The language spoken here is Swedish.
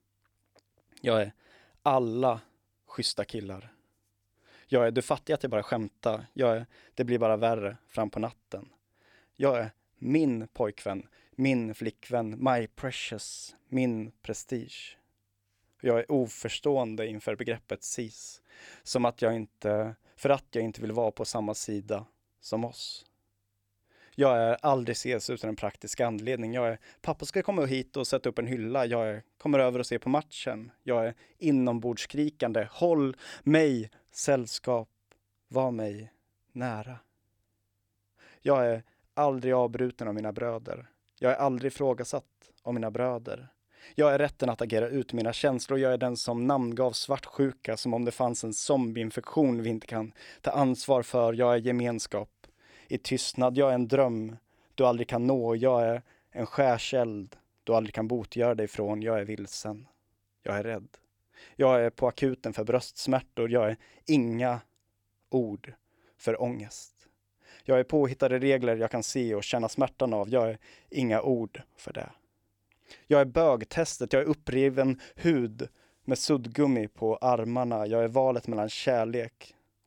Jag är alla schyssta killar. Jag är, du fattig att det till bara skämtar. Jag är, det blir bara värre fram på natten. Jag är min pojkvän, min flickvän, my precious, min prestige. Jag är oförstående inför begreppet cis, för att jag inte vill vara på samma sida som oss. Jag är aldrig ses utan en praktisk anledning. Jag är pappa ska komma hit och sätta upp en hylla. Jag är, kommer över och ser på matchen. Jag är inombordskrikande. Håll mig sällskap. Var mig nära. Jag är aldrig avbruten av mina bröder. Jag är aldrig frågasatt av mina bröder. Jag är rätten att agera ut mina känslor. Jag är den som namngav svartsjuka som om det fanns en zombieinfektion vi inte kan ta ansvar för. Jag är gemenskap. I tystnad, jag är en dröm du aldrig kan nå Jag är en skärseld du aldrig kan botgöra dig från Jag är vilsen, jag är rädd Jag är på akuten för bröstsmärtor Jag är inga ord för ångest Jag är påhittade regler jag kan se och känna smärtan av Jag är inga ord för det Jag är bögtestet, jag är uppriven hud med suddgummi på armarna Jag är valet mellan kärlek